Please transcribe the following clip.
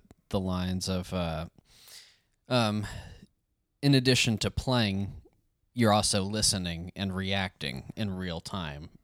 the lines of uh, um, in addition to playing, you're also listening and reacting in real time